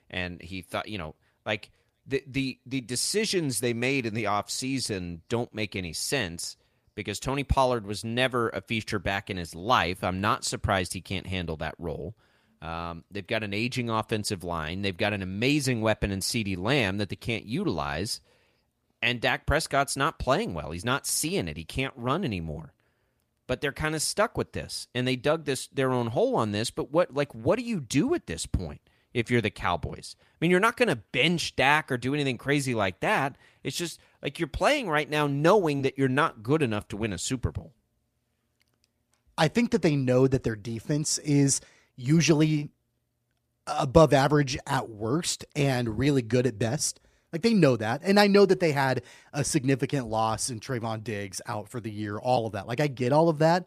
And he thought, you know, like the, the, the decisions they made in the off offseason don't make any sense. Because Tony Pollard was never a feature back in his life, I'm not surprised he can't handle that role. Um, they've got an aging offensive line. They've got an amazing weapon in CeeDee Lamb that they can't utilize, and Dak Prescott's not playing well. He's not seeing it. He can't run anymore. But they're kind of stuck with this, and they dug this their own hole on this. But what, like, what do you do at this point if you're the Cowboys? I mean, you're not going to bench Dak or do anything crazy like that. It's just. Like, you're playing right now knowing that you're not good enough to win a Super Bowl. I think that they know that their defense is usually above average at worst and really good at best. Like, they know that. And I know that they had a significant loss in Trayvon Diggs out for the year, all of that. Like, I get all of that.